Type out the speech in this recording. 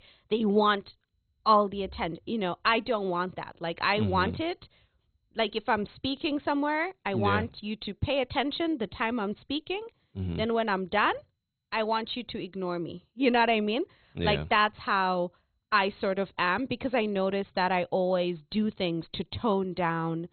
they want all the attention. You know, I don't want that. Like I mm-hmm. want it. Like if I'm speaking somewhere, I yeah. want you to pay attention the time I'm speaking. Mm-hmm. Then when I'm done, I want you to ignore me. You know what I mean? Yeah. Like that's how I sort of am because I notice that I always do things to tone down